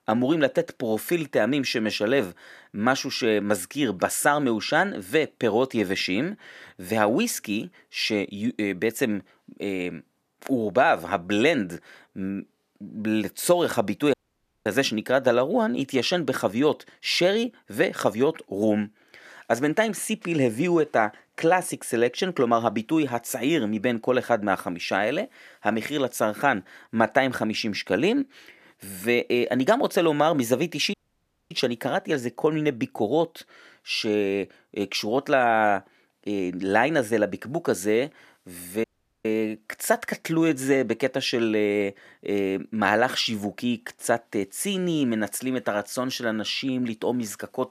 אמורים לתת פרופיל טעמים שמשלב משהו שמזכיר בשר מעושן ופירות יבשים, והוויסקי, שבעצם עורבב, הבלנד, לצורך הביטוי הזה שנקרא דלרואן התיישן בחביות שרי וחביות רום. אז בינתיים סיפיל הביאו את ה-classic selection, כלומר הביטוי הצעיר מבין כל אחד מהחמישה האלה, המחיר לצרכן 250 שקלים, ואני גם רוצה לומר מזווית אישית שאני קראתי על זה כל מיני ביקורות שקשורות לליין הזה, לבקבוק הזה. וקצת קטלו את זה בקטע של uh, uh, מהלך שיווקי קצת uh, ציני, מנצלים את הרצון של אנשים לטעום